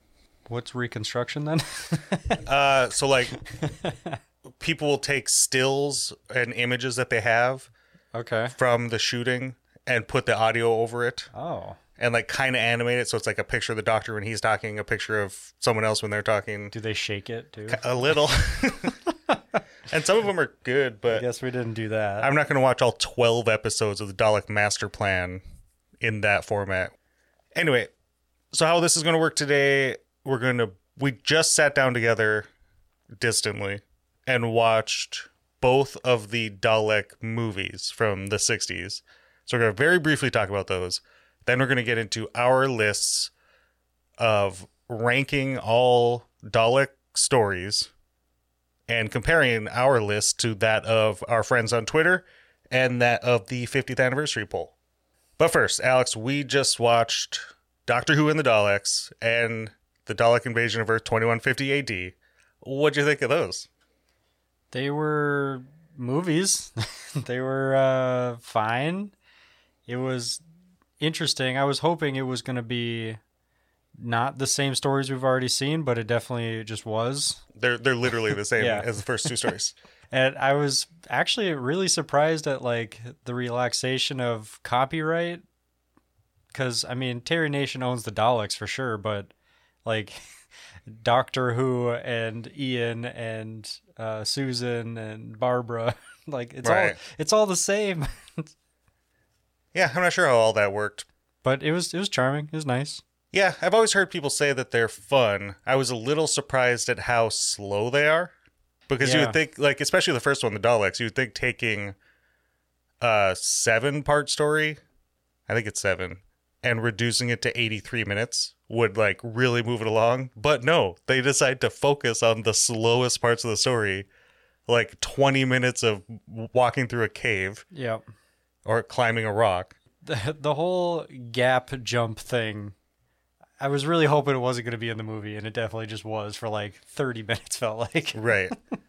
What's reconstruction then? uh, so, like, people will take stills and images that they have. Okay. From the shooting and put the audio over it. Oh. And, like, kind of animate it. So it's like a picture of the doctor when he's talking, a picture of someone else when they're talking. Do they shake it, too? A little. And some of them are good, but I guess we didn't do that. I'm not going to watch all 12 episodes of the Dalek Master Plan in that format. Anyway, so how this is going to work today, we're going to, we just sat down together distantly and watched both of the Dalek movies from the 60s. So we're going to very briefly talk about those. Then we're going to get into our lists of ranking all Dalek stories. And comparing our list to that of our friends on Twitter and that of the 50th anniversary poll. But first, Alex, we just watched Doctor Who and the Daleks and The Dalek Invasion of Earth 2150 AD. What'd you think of those? They were movies, they were uh, fine. It was interesting. I was hoping it was going to be. Not the same stories we've already seen, but it definitely just was. They're they're literally the same yeah. as the first two stories. and I was actually really surprised at like the relaxation of copyright, because I mean Terry Nation owns the Daleks for sure, but like Doctor Who and Ian and uh, Susan and Barbara, like it's right. all it's all the same. yeah, I'm not sure how all that worked, but it was it was charming. It was nice. Yeah, I've always heard people say that they're fun. I was a little surprised at how slow they are. Because yeah. you would think, like, especially the first one, the Daleks, you would think taking a seven-part story, I think it's seven, and reducing it to 83 minutes would, like, really move it along. But no, they decide to focus on the slowest parts of the story, like 20 minutes of walking through a cave. Yep. Or climbing a rock. The, the whole gap jump thing i was really hoping it wasn't going to be in the movie and it definitely just was for like 30 minutes felt like right uh,